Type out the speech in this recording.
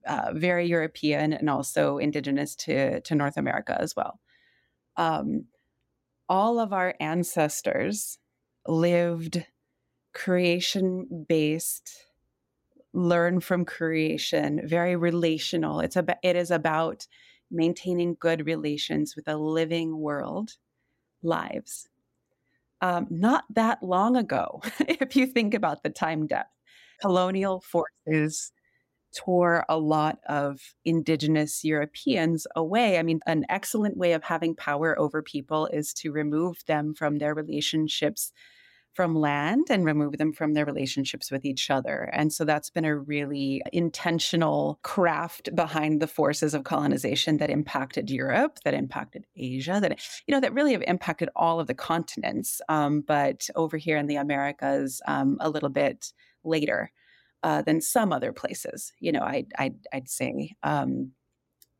very European and also indigenous to, to North America as well. Um, all of our ancestors lived creation based, learn from creation, very relational. It's about, it is about maintaining good relations with a living world, lives. Not that long ago, if you think about the time depth, colonial forces tore a lot of indigenous Europeans away. I mean, an excellent way of having power over people is to remove them from their relationships from land and remove them from their relationships with each other. And so that's been a really intentional craft behind the forces of colonization that impacted Europe, that impacted Asia, that you know that really have impacted all of the continents um but over here in the Americas um, a little bit later uh, than some other places. You know, I I I'd say um